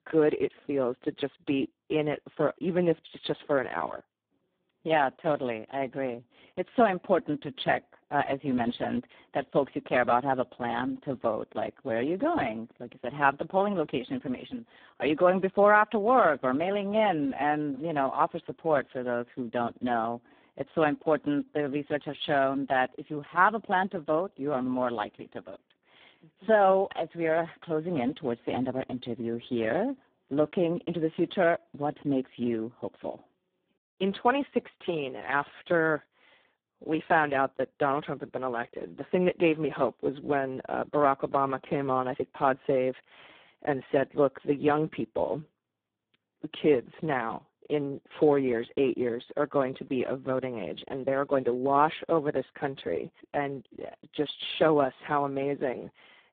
good it feels to just be in it for even if it's just for an hour yeah totally i agree it's so important to check uh, as you mentioned that folks you care about have a plan to vote like where are you going like you said have the polling location information are you going before or after work or mailing in and you know offer support for those who don't know it's so important. The research has shown that if you have a plan to vote, you are more likely to vote. Mm-hmm. So, as we are closing in towards the end of our interview here, looking into the future, what makes you hopeful? In 2016, after we found out that Donald Trump had been elected, the thing that gave me hope was when uh, Barack Obama came on, I think, PodSave, and said, Look, the young people, the kids now, in four years, eight years, are going to be of voting age, and they are going to wash over this country and just show us how amazing